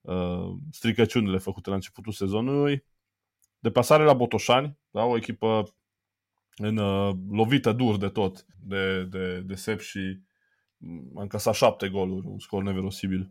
stricăciunile făcute la începutul sezonului. Deplasarea la Botoșani, da? o echipă în lovită dur de tot de, de, de Sepp și a încasat șapte goluri, un scor neverosibil